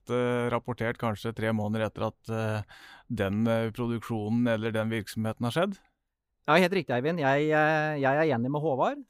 rapportert kanskje tre måneder etter at den produksjonen eller den virksomheten har skjedd. Ja, Helt riktig, Eivind. jeg, jeg er enig med Håvard.